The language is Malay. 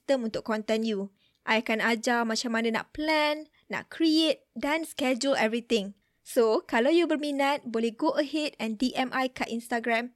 untuk content you. I akan ajar macam mana nak plan, nak create dan schedule everything. So, kalau you berminat, boleh go ahead and DM I kat Instagram